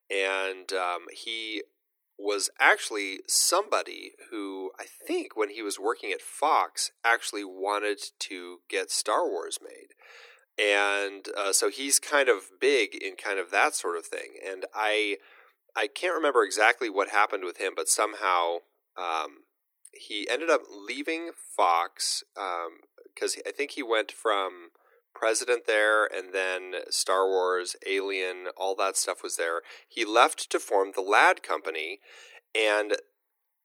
and um, he was actually somebody who i think when he was working at fox actually wanted to get star wars made and uh, so he's kind of big in kind of that sort of thing and i I can't remember exactly what happened with him, but somehow um, he ended up leaving Fox because um, I think he went from president there and then Star Wars, Alien, all that stuff was there. He left to form the Lad Company and.